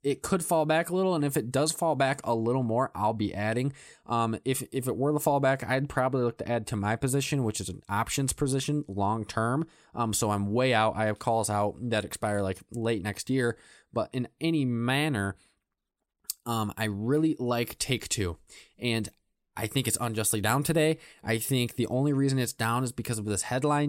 it could fall back a little, and if it does fall back a little more, I'll be adding. Um, if, if it were the fallback, I'd probably look to add to my position, which is an options position long term. Um, so I'm way out. I have calls out that expire like late next year, but in any manner, um, I really like take two. And I think it's unjustly down today. I think the only reason it's down is because of this